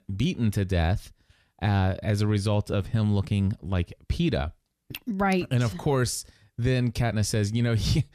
beaten to death uh, as a result of him looking like PETA. Right. And of course... Then Katniss says, "You know, he,